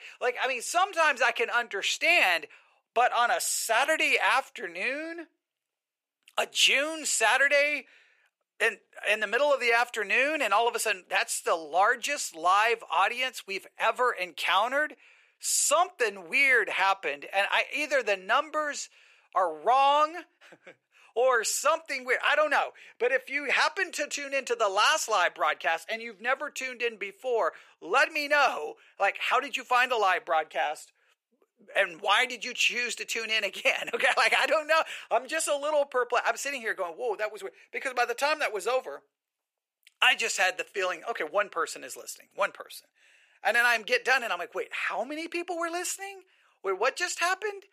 Like, I mean, sometimes I can understand, but on a Saturday afternoon, a June Saturday, and in the middle of the afternoon, and all of a sudden, that's the largest live audience we've ever encountered. Something weird happened, and I either the numbers are wrong, or something weird. I don't know. But if you happen to tune into the last live broadcast and you've never tuned in before, let me know. Like, how did you find a live broadcast? and why did you choose to tune in again okay like i don't know i'm just a little perplexed i'm sitting here going whoa that was weird because by the time that was over i just had the feeling okay one person is listening one person and then i'm get done and i'm like wait how many people were listening wait, what just happened